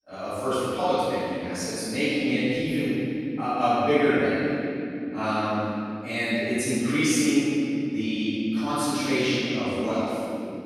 of uh, First Republic's banking assets, making it even a, a bigger bank. Um, and it's increasing the concentration of wealth uh,